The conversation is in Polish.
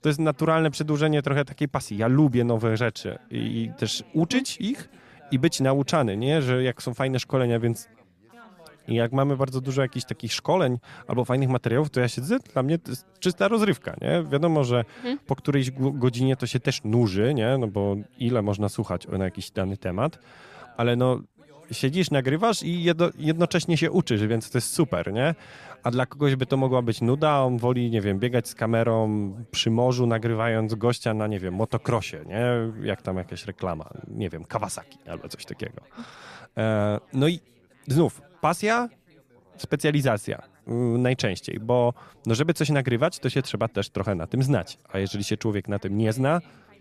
to jest naturalne przedłużenie trochę takiej pasji. Ja lubię nowe rzeczy i też uczyć ich i być nauczany, nie? że jak są fajne szkolenia, więc i jak mamy bardzo dużo jakichś takich szkoleń, albo fajnych materiałów, to ja siedzę, dla mnie to jest czysta rozrywka, nie, wiadomo, że hmm. po którejś g- godzinie to się też nuży, nie, no bo ile można słuchać o, na jakiś dany temat, ale no, siedzisz, nagrywasz i jedno, jednocześnie się uczysz, więc to jest super, nie, a dla kogoś by to mogła być nuda, on woli, nie wiem, biegać z kamerą przy morzu nagrywając gościa na, nie wiem, motokrosie, nie, jak tam jakaś reklama, nie wiem, Kawasaki, albo coś takiego, e, no i... Znów, pasja, specjalizacja yy, najczęściej, bo no żeby coś nagrywać, to się trzeba też trochę na tym znać, a jeżeli się człowiek na tym nie zna,